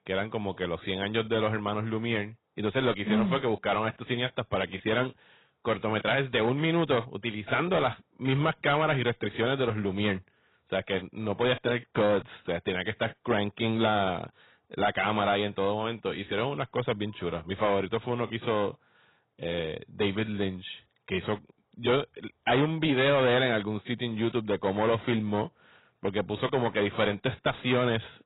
que eran como que los 100 años de los hermanos Lumière, entonces lo que hicieron uh-huh. fue que buscaron a estos cineastas para que hicieran cortometrajes de un minuto utilizando las mismas cámaras y restricciones de los Lumien. O sea, que no podías tener cuts, o sea, tenía que estar cranking la, la cámara ahí en todo momento. Hicieron unas cosas bien churas. Mi favorito fue uno que hizo eh, David Lynch, que hizo, yo, hay un video de él en algún sitio en YouTube de cómo lo filmó, porque puso como que diferentes estaciones